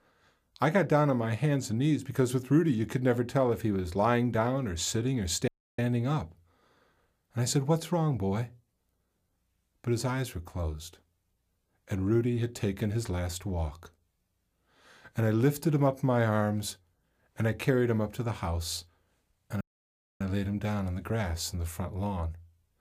I got down on my hands and knees because with Rudy, you could never tell if he was lying down or sitting or standing up. And I said, What's wrong, boy? But his eyes were closed, and Rudy had taken his last walk. And I lifted him up in my arms, and I carried him up to the house, and I laid him down on the grass in the front lawn